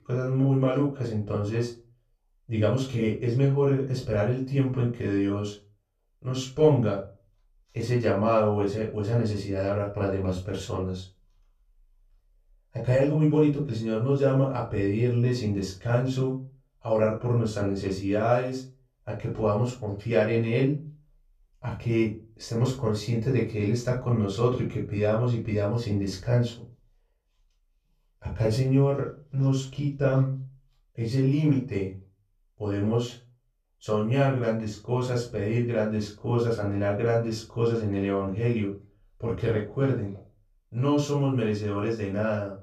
cosas muy malucas. Entonces, digamos que es mejor esperar el tiempo en que Dios nos ponga ese llamado o, ese, o esa necesidad de hablar con las demás personas. Acá hay algo muy bonito que el Señor nos llama a pedirle sin descanso, a orar por nuestras necesidades, a que podamos confiar en Él, a que estemos conscientes de que Él está con nosotros y que pidamos y pidamos sin descanso. Acá el Señor nos quita ese límite. Podemos soñar grandes cosas, pedir grandes cosas, anhelar grandes cosas en el Evangelio, porque recuerden, no somos merecedores de nada.